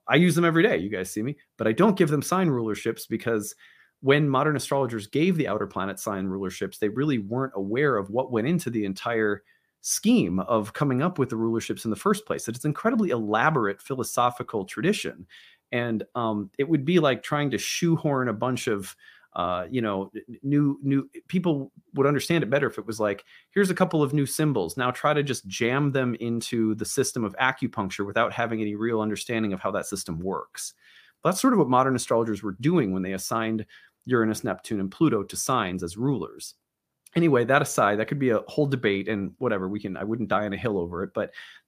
i use them every day you guys see me but i don't give them sign rulerships because when modern astrologers gave the outer planet sign rulerships, they really weren't aware of what went into the entire scheme of coming up with the rulerships in the first place. That it's an incredibly elaborate philosophical tradition, and um, it would be like trying to shoehorn a bunch of uh, you know new new people would understand it better if it was like here's a couple of new symbols. Now try to just jam them into the system of acupuncture without having any real understanding of how that system works. But that's sort of what modern astrologers were doing when they assigned uranus neptune and pluto to signs as rulers anyway that aside that could be a whole debate and whatever we can i wouldn't die on a hill over it but